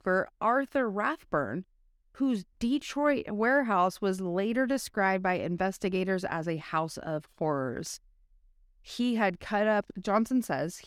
Arthur Rathburn whose detroit warehouse was later described by investigators as a house of horrors he had cut up johnson says